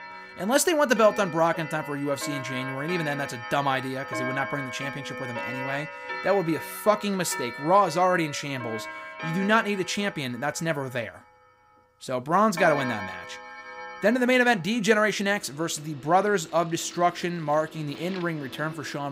Unless they want the belt on Brock in time for UFC in January, and even then, that's a dumb idea because he would not bring the championship with him anyway. That would be a fucking mistake. Raw is already in shambles. You do not need a champion. That's never there. So, Braun's got to win that match. Then to the main event D Generation X versus the Brothers of Destruction, marking the in ring return for Shawn